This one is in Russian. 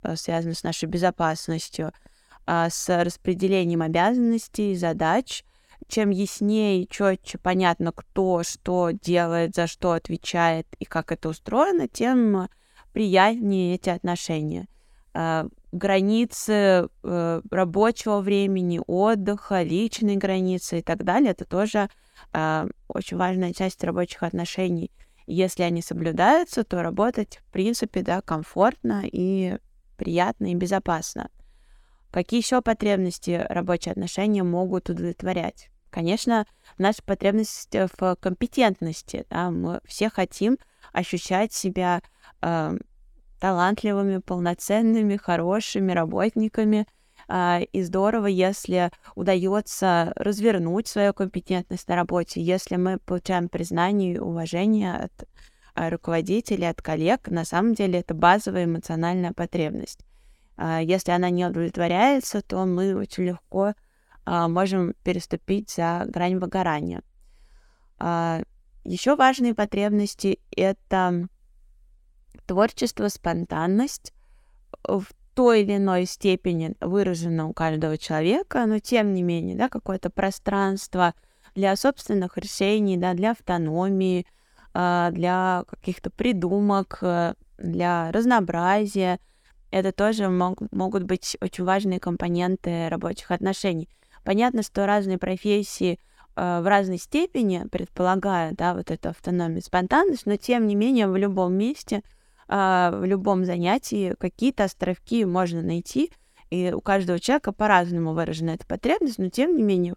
связано с нашей безопасностью с распределением обязанностей, задач. Чем яснее и четче понятно, кто что делает, за что отвечает и как это устроено, тем приятнее эти отношения. Границы рабочего времени, отдыха, личные границы и так далее ⁇ это тоже очень важная часть рабочих отношений. Если они соблюдаются, то работать, в принципе, да, комфортно и приятно и безопасно. Какие еще потребности рабочие отношения могут удовлетворять? Конечно, наша потребность в компетентности. Да, мы все хотим ощущать себя э, талантливыми, полноценными, хорошими работниками. Э, и здорово, если удается развернуть свою компетентность на работе, если мы получаем признание и уважение от э, руководителей, от коллег. На самом деле это базовая эмоциональная потребность если она не удовлетворяется, то мы очень легко можем переступить за грань выгорания. Еще важные потребности это творчество спонтанность в той или иной степени, выражено у каждого человека, но тем не менее да, какое-то пространство для собственных решений, да, для автономии, для каких-то придумок, для разнообразия, это тоже мог, могут быть очень важные компоненты рабочих отношений. Понятно, что разные профессии э, в разной степени предполагают да, вот эту автономию, спонтанность, но тем не менее в любом месте, э, в любом занятии какие-то островки можно найти. И у каждого человека по-разному выражена эта потребность, но тем не менее